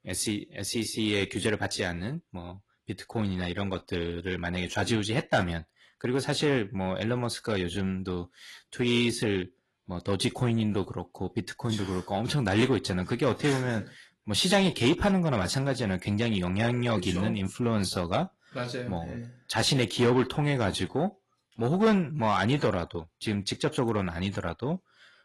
SEC의 규제를 받지 않는 뭐 비트코인이나 이런 것들을 만약에 좌지우지했다면 그리고 사실 뭐 엘런 머스크가 요즘도 트윗을 뭐 더지코인인도 그렇고 비트코인도 그렇고 엄청 날리고 있잖아. 요 그게 어떻게 보면 뭐, 시장에 개입하는 거나 마찬가지에는 굉장히 영향력 그렇죠. 있는 인플루언서가, 맞아요. 뭐, 네. 자신의 기업을 통해가지고, 뭐, 혹은 뭐, 아니더라도, 지금 직접적으로는 아니더라도,